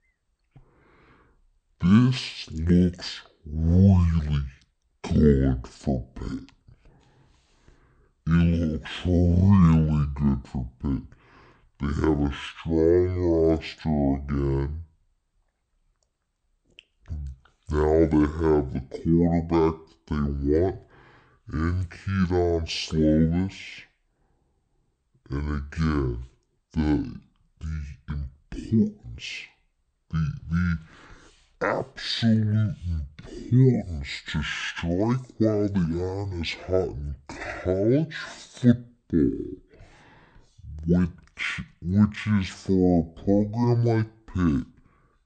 This looks really good for Pitt. It looks really good for Pitt. They have a strong roster again. Now they have the quarterback that they want in Keaton Slovis and again the the importance the the absolute importance to strike while the iron is hot in college football which which is for a program like Pitt